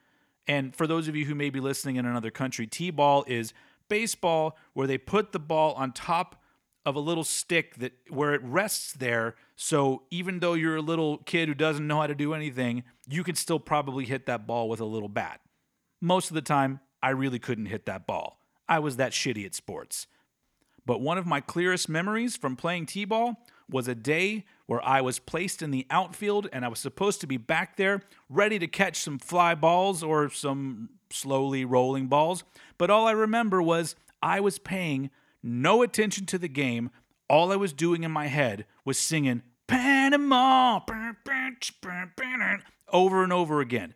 and for those of you who may be listening in another country t-ball is baseball where they put the ball on top of a little stick that where it rests there so even though you're a little kid who doesn't know how to do anything you could still probably hit that ball with a little bat most of the time i really couldn't hit that ball i was that shitty at sports but one of my clearest memories from playing t-ball was a day where I was placed in the outfield and I was supposed to be back there ready to catch some fly balls or some slowly rolling balls. But all I remember was I was paying no attention to the game. All I was doing in my head was singing Panama over and over again